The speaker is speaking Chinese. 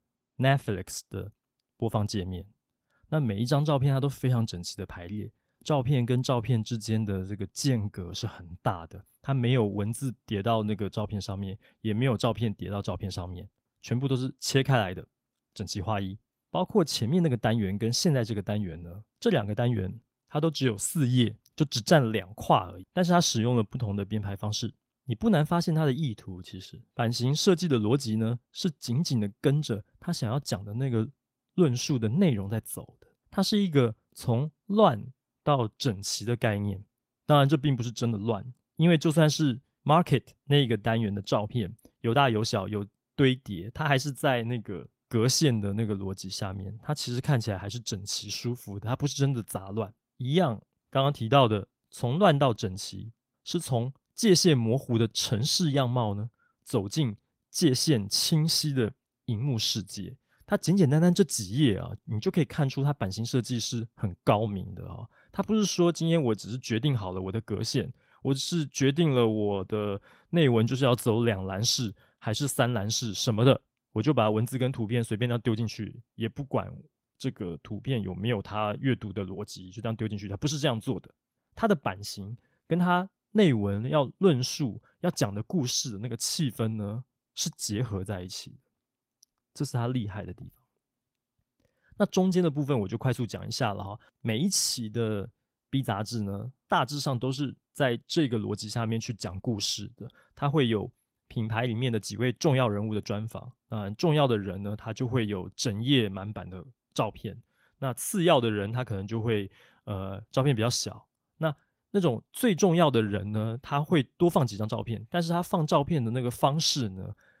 Netflix 的播放界面。那每一张照片它都非常整齐的排列，照片跟照片之间的这个间隔是很大的，它没有文字叠到那个照片上面，也没有照片叠到照片上面，全部都是切开来的。整齐划一，包括前面那个单元跟现在这个单元呢，这两个单元它都只有四页，就只占两块而已。但是它使用了不同的编排方式，你不难发现它的意图其实版型设计的逻辑呢，是紧紧的跟着他想要讲的那个论述的内容在走的。它是一个从乱到整齐的概念，当然这并不是真的乱，因为就算是 market 那个单元的照片有大有小有堆叠，它还是在那个。格线的那个逻辑下面，它其实看起来还是整齐舒服的，它不是真的杂乱。一样刚刚提到的，从乱到整齐，是从界限模糊的城市样貌呢，走进界限清晰的荧幕世界。它简简单单这几页啊，你就可以看出它版型设计是很高明的啊。它不是说今天我只是决定好了我的格线，我只是决定了我的内文就是要走两栏式还是三栏式什么的。我就把文字跟图片随便这样丢进去，也不管这个图片有没有它阅读的逻辑，就这样丢进去。它不是这样做的，它的版型跟它内文要论述、要讲的故事的那个气氛呢是结合在一起，这是它厉害的地方。那中间的部分我就快速讲一下了哈、哦。每一期的 B 杂志呢，大致上都是在这个逻辑下面去讲故事的，它会有。品牌里面的几位重要人物的专访，嗯，重要的人呢，他就会有整页满版的照片；那次要的人，他可能就会呃照片比较小。那那种最重要的人呢，他会多放几张照片，但是他放照片的那个方式呢